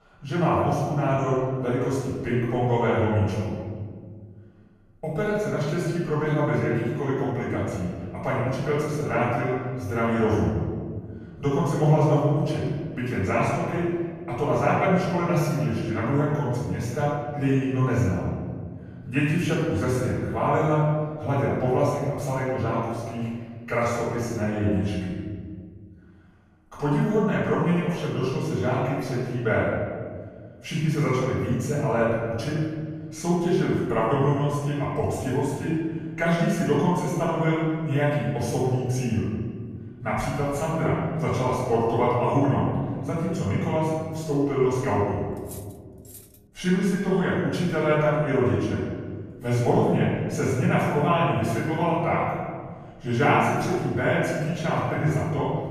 že má v mozku nádor velikosti pingpongového míčku. Operace naštěstí proběhla bez jakýchkoliv komplikací a paní učitelce se vrátil zdravý rozum. Dokonce mohla znovu učit, bytěn záskoky, a to na základní škole na sídlišti na druhém konci města, kde ji nikdo neznal. Děti však už zase jen chválila, hladila po vlasech a psala jim do žákovských krasopisné jedničky. K podivuhodné proměně ovšem došlo se žáky třetí B. Všichni se začali více a lépe učit, soutěžili v pravdomluvnosti a poctivosti, každý si dokonce stanovil nějaký osobní cíl. Například Sandra začala sportovat a hubnout, zatímco Nikolas vstoupil do skautu. Všimli si toho jak učitelé, tak i rodiče. Ve zborovně se změna v chování vysvětlovala tak, že žáci třetí B cítí část viny za to,